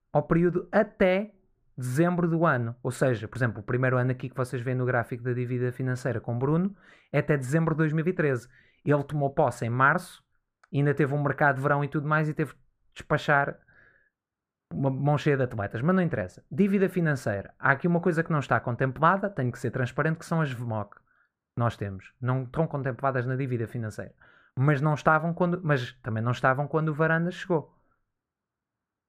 ao período até. Dezembro do ano, ou seja, por exemplo, o primeiro ano aqui que vocês vêem no gráfico da dívida financeira com o Bruno é até dezembro de 2013. Ele tomou posse em março, ainda teve um mercado de verão e tudo mais, e teve de despachar uma mão cheia de atletas. Mas não interessa. Dívida financeira: há aqui uma coisa que não está contemplada, tenho que ser transparente, que são as VMOC. Nós temos, não estão contempladas na dívida financeira, mas não estavam quando, mas também não estavam quando o Varanda chegou.